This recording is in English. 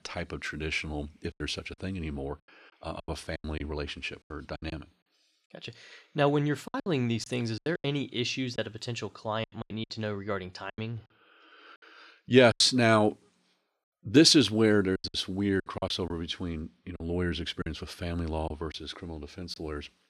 type of traditional, if there's such a thing anymore, uh, of a family relationship or dynamic. Gotcha. Now, when you're filing these things, is there any issues that a potential client might need to know regarding timing? Yes. Now, this is where there's this weird crossover between you know lawyers' experience with family law versus criminal defense lawyers.